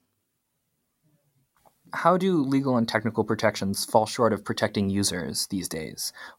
How do legal and technical protections fall short of protecting users these days